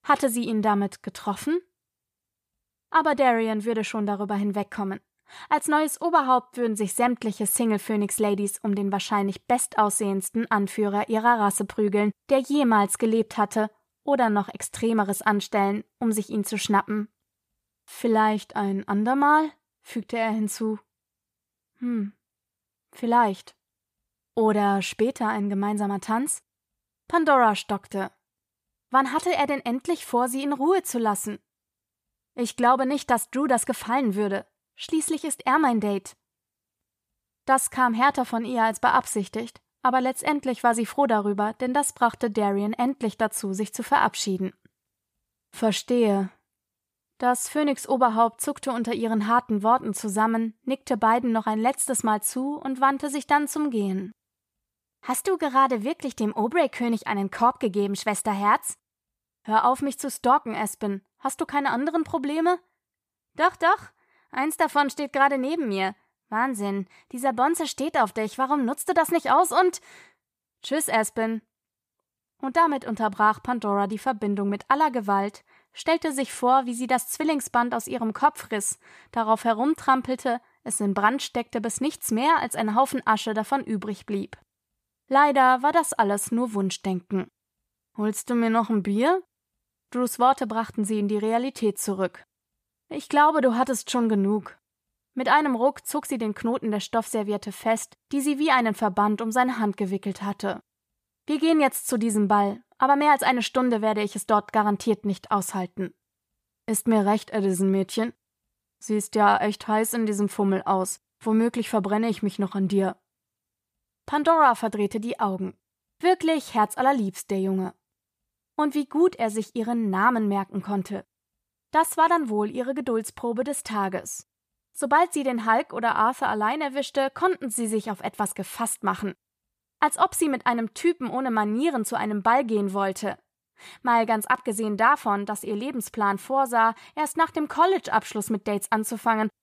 Hatte sie ihn damit getroffen? Aber Darian würde schon darüber hinwegkommen. Als neues Oberhaupt würden sich sämtliche Single Phoenix Ladies um den wahrscheinlich bestaussehendsten Anführer ihrer Rasse prügeln, der jemals gelebt hatte, oder noch Extremeres anstellen, um sich ihn zu schnappen. Vielleicht ein andermal? fügte er hinzu. Hm. Vielleicht. Oder später ein gemeinsamer Tanz? Pandora stockte. Wann hatte er denn endlich vor, sie in Ruhe zu lassen? Ich glaube nicht, dass Drew das gefallen würde. Schließlich ist er mein Date. Das kam härter von ihr, als beabsichtigt, aber letztendlich war sie froh darüber, denn das brachte Darian endlich dazu, sich zu verabschieden. Verstehe. Das Phönix-Oberhaupt zuckte unter ihren harten Worten zusammen, nickte beiden noch ein letztes Mal zu und wandte sich dann zum Gehen. Hast du gerade wirklich dem obrey einen Korb gegeben, Schwester Herz? Hör auf, mich zu stalken, Espen. Hast du keine anderen Probleme? Doch, doch. Eins davon steht gerade neben mir. Wahnsinn. Dieser Bonze steht auf dich. Warum nutzt du das nicht aus und... Tschüss, Espen. Und damit unterbrach Pandora die Verbindung mit aller Gewalt, stellte sich vor, wie sie das Zwillingsband aus ihrem Kopf riss, darauf herumtrampelte, es in Brand steckte, bis nichts mehr als ein Haufen Asche davon übrig blieb. Leider war das alles nur Wunschdenken. Holst du mir noch ein Bier? Drews Worte brachten sie in die Realität zurück. Ich glaube, du hattest schon genug. Mit einem Ruck zog sie den Knoten der Stoffserviette fest, die sie wie einen Verband um seine Hand gewickelt hatte. Wir gehen jetzt zu diesem Ball, aber mehr als eine Stunde werde ich es dort garantiert nicht aushalten. Ist mir recht, Edison-Mädchen? Sie ist ja echt heiß in diesem Fummel aus. Womöglich verbrenne ich mich noch an dir. Pandora verdrehte die Augen. Wirklich herzallerliebst, der Junge. Und wie gut er sich ihren Namen merken konnte. Das war dann wohl ihre Geduldsprobe des Tages. Sobald sie den Hulk oder Arthur allein erwischte, konnten sie sich auf etwas gefasst machen als ob sie mit einem Typen ohne Manieren zu einem Ball gehen wollte. Mal ganz abgesehen davon, dass ihr Lebensplan vorsah, erst nach dem College-Abschluss mit Dates anzufangen